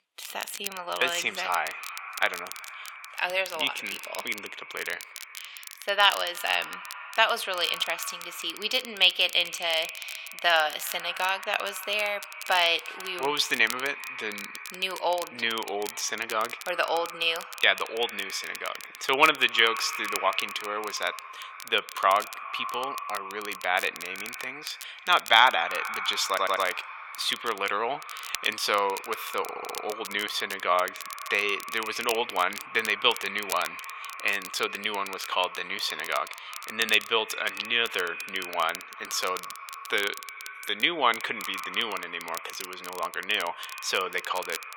that seem a little? it seems high. I don't know. Oh, there's a you lot can, of people. We can look it up later. So that was um, that was really interesting to see. We didn't make it into the synagogue that was there, but we. What was were, the name of it? The new old, new old synagogue, or the old new? Yeah, the old new synagogue. So one of the jokes through the walking tour was that the Prague people are really bad at naming things. Not bad at it, but just like. Super literal, and so with the old new synagogue, they there was an old one. Then they built a new one, and so the new one was called the new synagogue. And then they built another new one, and so the the new one couldn't be the new one anymore because it was no longer new. So they called it